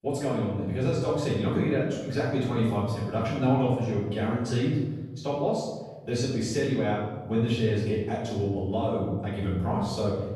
what's going on there? Because as Doc said, you're not going to get at exactly 25% reduction. No one offers you a guaranteed stop loss. They simply sell you out when the shares get at to or below a given price. So